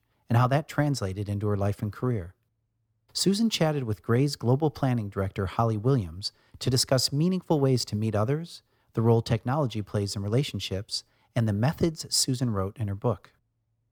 and how that translated into her life and career. Susan chatted with Gray's Global Planning Director, Holly Williams, to discuss meaningful ways to meet others, the role technology plays in relationships, and the methods Susan wrote in her book.